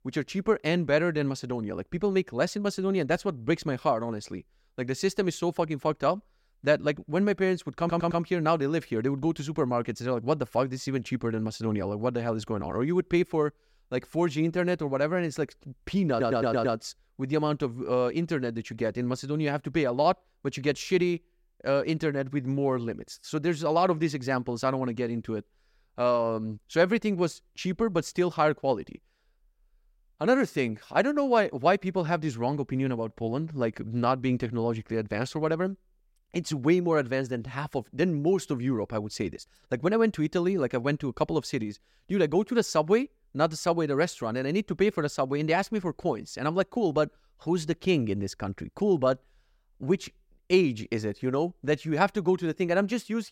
which are cheaper and better than Macedonia. Like people make less in Macedonia, and that's what breaks my heart, honestly. Like the system is so fucking fucked up. That, like, when my parents would come here, now they live here, they would go to supermarkets and they're like, What the fuck? This is even cheaper than Macedonia. Like, what the hell is going on? Or you would pay for like 4G internet or whatever, and it's like peanuts with the amount of uh, internet that you get. In Macedonia, you have to pay a lot, but you get shitty uh, internet with more limits. So, there's a lot of these examples. I don't want to get into it. Um, so, everything was cheaper, but still higher quality. Another thing, I don't know why, why people have this wrong opinion about Poland, like not being technologically advanced or whatever. It's way more advanced than half of, than most of Europe, I would say this. Like when I went to Italy, like I went to a couple of cities, dude, I go to the subway, not the subway, the restaurant, and I need to pay for the subway, and they ask me for coins. And I'm like, cool, but who's the king in this country? Cool, but which age is it, you know? That you have to go to the thing. And I'm just used